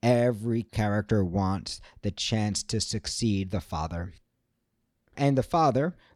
every character wants the chance to succeed the father and the father